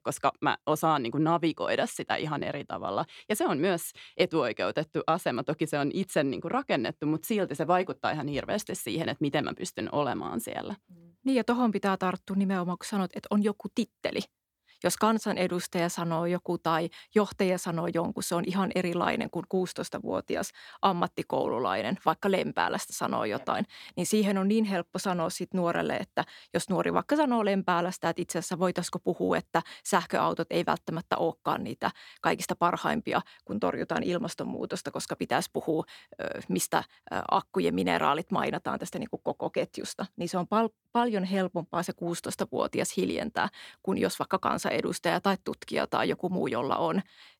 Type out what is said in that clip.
koska mä osaan niin kuin, navigoida sitä ihan. Eri tavalla. Ja se on myös etuoikeutettu asema. Toki se on itse niin kuin rakennettu, mutta silti se vaikuttaa ihan hirveästi siihen, että miten mä pystyn olemaan siellä. Mm. Niin ja tohon pitää tarttua kun sanot, että on joku titteli jos kansanedustaja sanoo joku tai johtaja sanoo jonkun, se on ihan erilainen kuin 16-vuotias ammattikoululainen, vaikka Lempäälästä sanoo jotain. Niin siihen on niin helppo sanoa sit nuorelle, että jos nuori vaikka sanoo Lempäälästä, että itse asiassa voitaisiinko puhua, että sähköautot ei välttämättä olekaan niitä kaikista parhaimpia, kun torjutaan ilmastonmuutosta, koska pitäisi puhua, mistä akkujen mineraalit mainataan tästä koko ketjusta. Niin se on pal- paljon helpompaa se 16-vuotias hiljentää, kuin jos vaikka kansanedustaja edustaja tai tutkija tai joku muu, jolla on